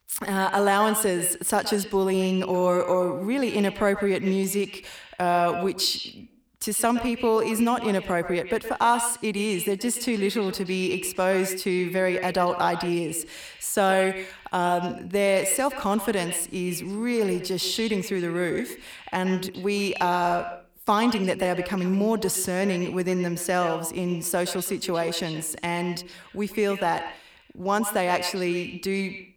allowances, such as bullying or or really inappropriate music, uh, which to some people is not inappropriate but for us it is they're just too little to be exposed to very adult ideas so um, their self-confidence is really just shooting through the roof and we are finding that they are becoming more discerning within themselves in social situations and we feel that once they actually do